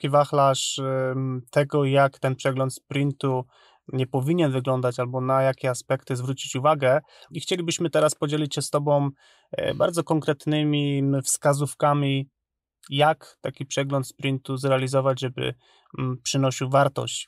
wachlarz tego, jak ten przegląd sprintu nie powinien wyglądać, albo na jakie aspekty zwrócić uwagę. I chcielibyśmy teraz podzielić się z tobą bardzo konkretnymi wskazówkami, jak taki przegląd sprintu zrealizować, żeby przynosił wartość.